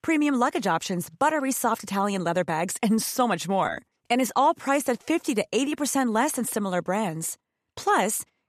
premium luggage options, buttery soft Italian leather bags, and so much more. And is all priced at fifty to eighty percent less than similar brands. Plus,